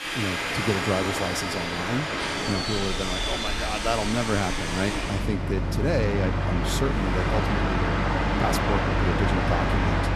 you know, to get a driver's license online. You know, people would have been like, Oh my God, that'll never happen. Right. I think that today I, I'm certain that ultimately you're passport will be a digital document